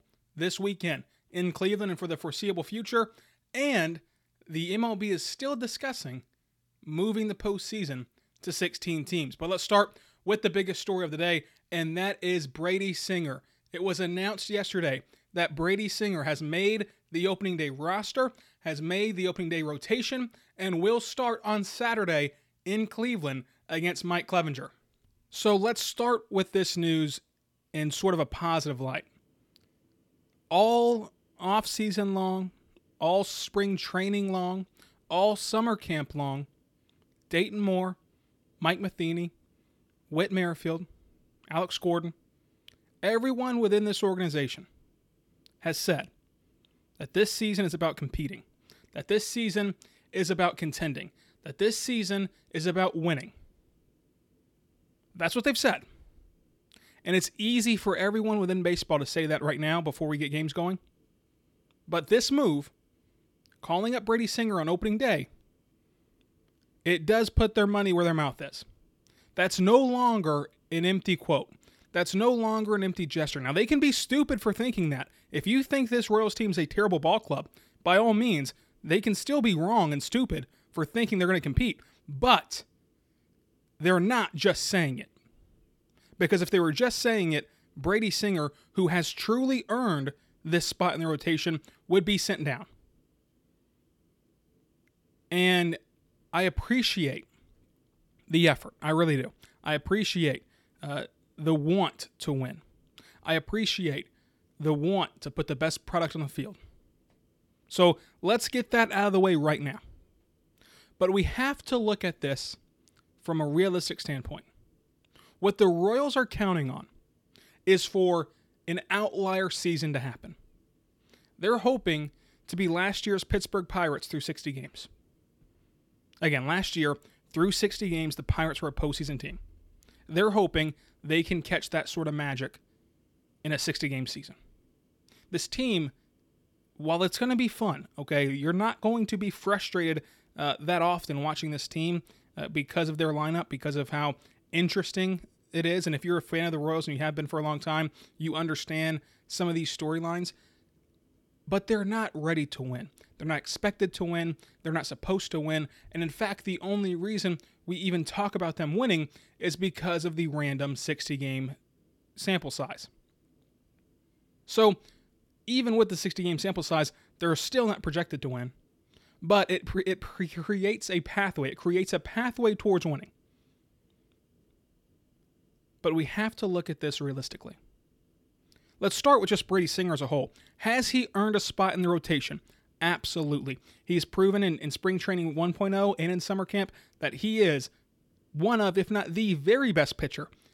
this weekend in Cleveland and for the foreseeable future. And the MLB is still discussing moving the postseason to 16 teams. But let's start with the biggest story of the day, and that is Brady Singer. It was announced yesterday that Brady Singer has made the opening day roster, has made the opening day rotation, and will start on Saturday in Cleveland. Against Mike Clevenger. So let's start with this news in sort of a positive light. All offseason long, all spring training long, all summer camp long, Dayton Moore, Mike Matheny, Whit Merrifield, Alex Gordon, everyone within this organization has said that this season is about competing, that this season is about contending, that this season is about winning. That's what they've said. And it's easy for everyone within baseball to say that right now before we get games going. But this move, calling up Brady Singer on opening day, it does put their money where their mouth is. That's no longer an empty quote. That's no longer an empty gesture. Now, they can be stupid for thinking that. If you think this Royals team is a terrible ball club, by all means, they can still be wrong and stupid for thinking they're going to compete. But. They're not just saying it. Because if they were just saying it, Brady Singer, who has truly earned this spot in the rotation, would be sent down. And I appreciate the effort. I really do. I appreciate uh, the want to win. I appreciate the want to put the best product on the field. So let's get that out of the way right now. But we have to look at this. From a realistic standpoint, what the Royals are counting on is for an outlier season to happen. They're hoping to be last year's Pittsburgh Pirates through 60 games. Again, last year through 60 games, the Pirates were a postseason team. They're hoping they can catch that sort of magic in a 60 game season. This team, while it's going to be fun, okay, you're not going to be frustrated uh, that often watching this team. Uh, because of their lineup, because of how interesting it is. And if you're a fan of the Royals and you have been for a long time, you understand some of these storylines. But they're not ready to win. They're not expected to win. They're not supposed to win. And in fact, the only reason we even talk about them winning is because of the random 60 game sample size. So even with the 60 game sample size, they're still not projected to win. But it, pre- it pre- creates a pathway. It creates a pathway towards winning. But we have to look at this realistically. Let's start with just Brady Singer as a whole. Has he earned a spot in the rotation? Absolutely. He's proven in, in spring training 1.0 and in summer camp that he is one of, if not the very best pitcher